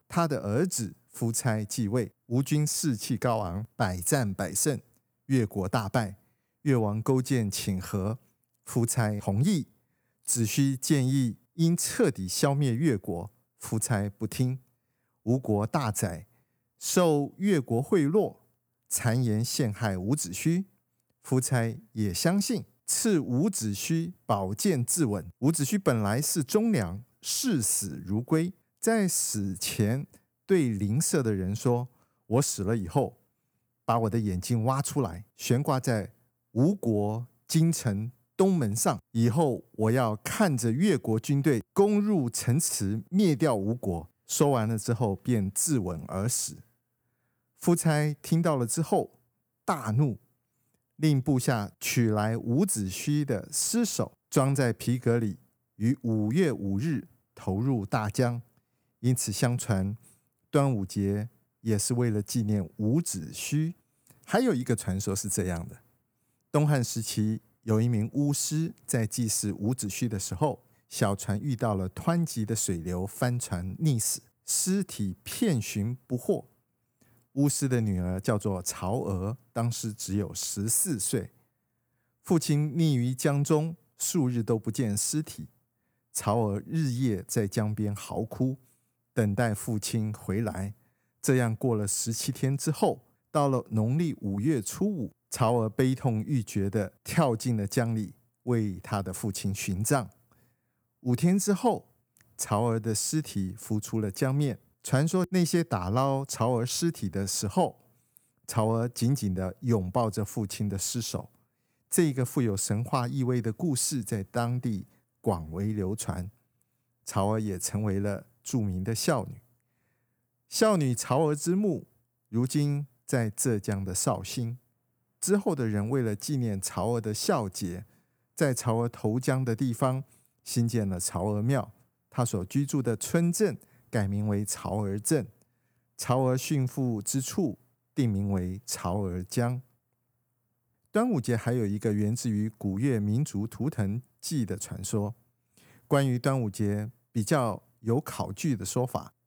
他的儿子夫差继位，吴军士气高昂，百战百胜，越国大败。越王勾践请和，夫差同意。子胥建议应彻底消灭越国，夫差不听。吴国大宰受越国贿赂，谗言陷害伍子胥，夫差也相信，赐伍子胥宝剑自刎。伍子胥本来是忠良，视死如归，在死前对邻舍的人说：“我死了以后，把我的眼睛挖出来，悬挂在。”吴国京城东门上，以后我要看着越国军队攻入城池，灭掉吴国。说完了之后，便自刎而死。夫差听到了之后，大怒，令部下取来伍子胥的尸首，装在皮革里，于五月五日投入大江。因此，相传端午节也是为了纪念伍子胥。还有一个传说是这样的。东汉时期，有一名巫师在祭祀伍子胥的时候，小船遇到了湍急的水流，翻船溺死，尸体遍寻不获。巫师的女儿叫做曹娥，当时只有十四岁。父亲溺于江中，数日都不见尸体。曹娥日夜在江边嚎哭，等待父亲回来。这样过了十七天之后，到了农历五月初五。曹娥悲痛欲绝地跳进了江里，为他的父亲寻葬。五天之后，曹娥的尸体浮出了江面。传说那些打捞曹娥尸体的时候，曹娥紧紧地拥抱着父亲的尸首。这个富有神话意味的故事在当地广为流传，曹娥也成为了著名的孝女。孝女曹娥之墓，如今在浙江的绍兴。之后的人为了纪念曹娥的孝节，在曹娥投江的地方新建了曹娥庙，他所居住的村镇改名为曹娥镇，曹娥殉父之处定名为曹娥江。端午节还有一个源自于古越民族图腾记的传说。关于端午节比较有考据的说法